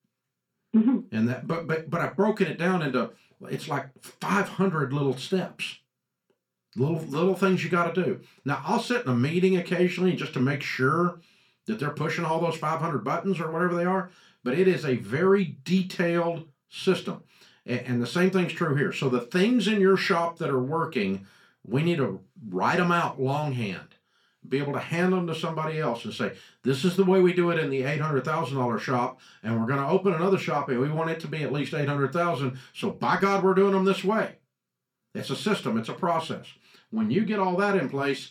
and that but but but i've broken it down into it's like 500 little steps little little things you got to do now i'll sit in a meeting occasionally and just to make sure that they're pushing all those 500 buttons or whatever they are but it is a very detailed system and, and the same thing's true here so the things in your shop that are working we need to write them out longhand be able to hand them to somebody else and say, This is the way we do it in the $800,000 shop, and we're going to open another shop and we want it to be at least $800,000. So, by God, we're doing them this way. It's a system, it's a process. When you get all that in place,